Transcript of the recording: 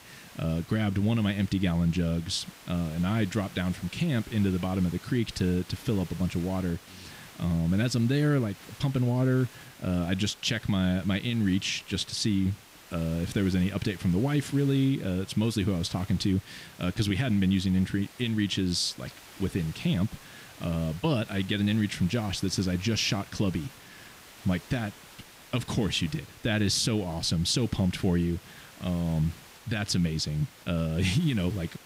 grabbed one of my empty gallon jugs, uh, and I dropped down from camp into the bottom of the creek to, to fill up a bunch of water. Um, and as I'm there, like pumping water, uh, I just check my, my in reach just to see. Uh, if there was any update from the wife, really, uh, it's mostly who I was talking to, uh, cause we hadn't been using in in-re- reaches like within camp. Uh, but I get an in reach from Josh that says, I just shot clubby. I'm like that. Of course you did. That is so awesome. So pumped for you. Um, that's amazing. Uh, you know, like,